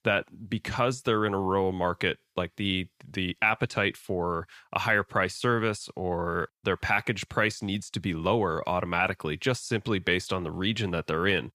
that because they're in a rural market, like the the appetite for a higher price service or their package price needs to be lower automatically, just simply based on the region that they're in.